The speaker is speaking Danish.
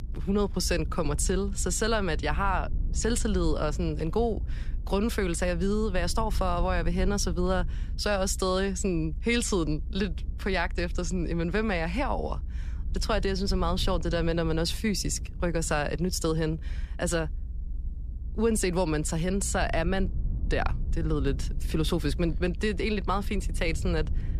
100% kommer til. Så selvom at jeg har selvtillid og sådan en god grundfølelse af at vide, hvad jeg står for, og hvor jeg vil hen og så videre, så er jeg også stadig sådan hele tiden lidt på jagt efter, sådan, jamen, hvem er jeg herover? Og det tror jeg, det jeg synes er meget sjovt, det der med, når man også fysisk rykker sig et nyt sted hen. Altså, uanset hvor man tager hen, så er man Ja, det lyder lidt filosofisk, men, men, det er egentlig et meget fint citat, sådan at